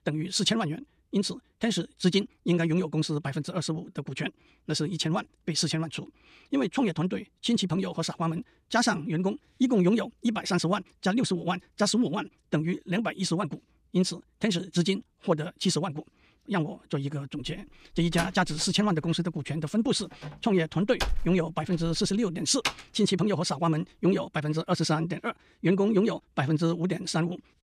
等于四千万元。因此，天使资金应该拥有公司百分之二十五的股权，那是一千万被四千万除。因为创业团队、亲戚朋友和傻瓜们加上员工，一共拥有一百三十万。加六十五万，加十五万，等于两百一十万股。因此，天使资金获得七十万股。让我做一个总结：这一家价值四千万的公司的股权的分布是：创业团队拥有百分之四十六点四，亲戚朋友和傻瓜们拥有百分之二十三点二，员工拥有百分之五点三五。